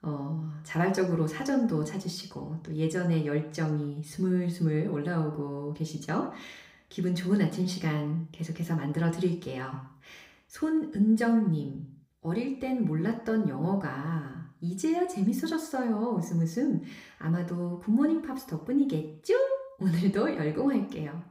어, 자발적으로 사전도 찾으시고 또 예전의 열정이 스물스물 올라오고 계시죠? 기분 좋은 아침 시간 계속해서 만들어 드릴게요. 손은정 님 어릴 땐 몰랐던 영어가 이제야 재밌어졌어요. 웃음 웃음 아마도 굿모닝 팝스 덕분이겠죠? 오늘도 열공할게요.